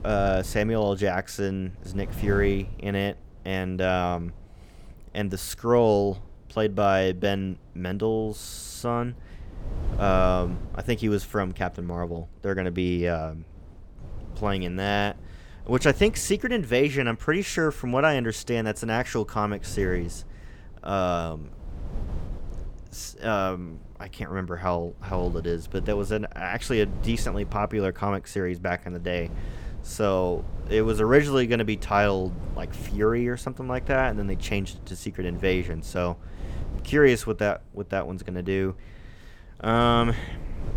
uh, samuel l Jackson as nick fury in it and, um, and the scroll played by Ben Mendel's son. Um, I think he was from Captain Marvel. They're going to be um, playing in that. Which I think Secret Invasion, I'm pretty sure from what I understand, that's an actual comic series. Um, um, I can't remember how how old it is, but that was an actually a decently popular comic series back in the day. So it was originally going to be titled like fury or something like that. And then they changed it to secret invasion. So I'm curious what that, what that one's going to do. Um,